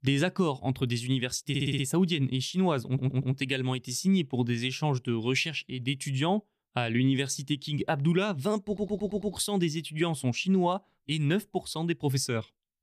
Des accords entre des universités saoudiennes et chinoises ont également été signés pour des échanges de recherche et d'étudiants. À l'université King Abdullah, 20% des étudiants sont chinois et 9% des professeurs